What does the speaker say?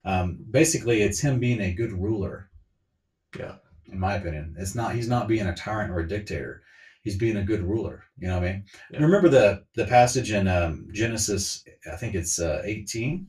basically it's him being a good ruler yeah in my opinion it's not he's not being a tyrant or a dictator he's being a good ruler you know what i mean yeah. remember the the passage in um, genesis i think it's uh, 18